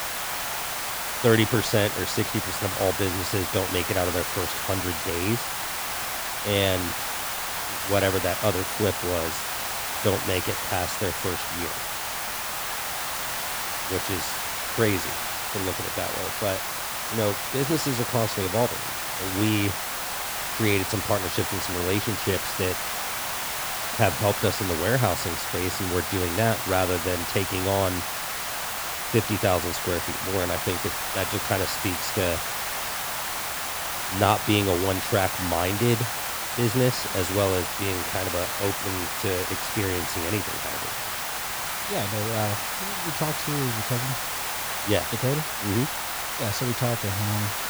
30% or 60% of all businesses don't make it out of their first 100 days. And whatever that other flip was, don't make it past their first year, which is crazy to look at it that way. But you know, businesses are constantly evolving. You know, we created some partnerships and some relationships that have helped us in the warehousing space, and we're doing that rather than taking on fifty thousand square feet more. And I think that that just kind of speaks to not being a one-track minded business, as well as being kind of a open to experiencing anything kind of business. Yeah, I know. Uh, who did we talk to? It was your cousin? Yeah, Dakota. mm Hmm. Yeah, so we talked to him